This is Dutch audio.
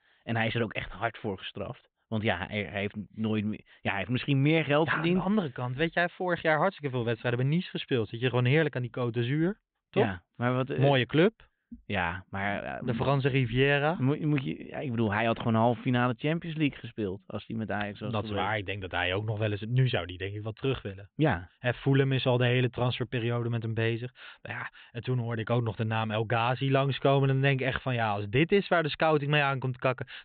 En hij is er ook echt hard voor gestraft. Want ja, hij heeft, nooit meer... Ja, hij heeft misschien meer geld verdiend. Ja, aan de andere kant. Weet jij, vorig jaar hartstikke veel wedstrijden bij Nice gespeeld. Zit je gewoon heerlijk aan die code d'Azur. Toch? Ja, wat... Mooie club. Ja, maar... De Franse Riviera. Moet, moet je, ja, ik bedoel, hij had gewoon een halve finale Champions League gespeeld. Als hij met Ajax was Dat gebleven. is waar. Ik denk dat hij ook nog wel eens... Nu zou hij denk ik wat terug willen. Ja. He, Fulham is al de hele transferperiode met hem bezig. Maar ja, en toen hoorde ik ook nog de naam El Ghazi langskomen. En dan denk ik echt van ja, als dit is waar de scouting mee aan komt kakken.